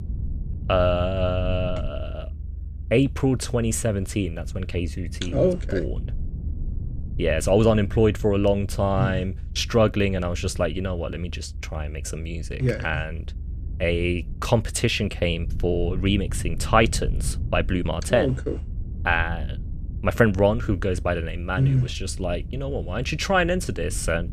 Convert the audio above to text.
uh... April 2017, that's when Keizu T was okay. born. Yeah, so I was unemployed for a long time, mm-hmm. struggling, and I was just like, you know what, let me just try and make some music. Yeah. And a competition came for remixing Titans by Blue Martin. Oh, cool. And my friend Ron, who goes by the name Manu, mm-hmm. was just like, you know what, why don't you try and enter this? And